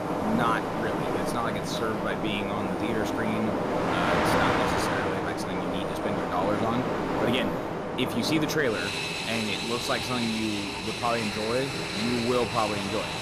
not really it's not like it's served by being on the theater screen uh it's not necessarily like something you need to spend your dollars on but again if you see the trailer and it looks like something you would probably enjoy. You will probably enjoy it.